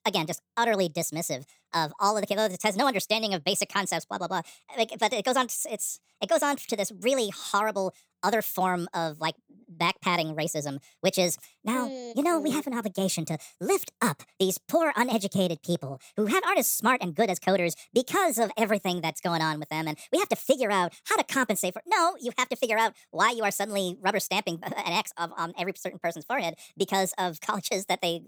again just utterly dismissive of all of the. Oh, it has no understanding of basic concepts. Blah blah blah. Like, but it goes on. To, it's it goes on to this really horrible other form of like. Back racism, which is now, mm. you know, we have an obligation to lift up these poor uneducated people who have aren't as smart and good as coders because of everything that's going on with them and we have to figure out how to compensate for no you have to figure out why you are suddenly rubber stamping an x of, on every certain person's forehead because of colleges that they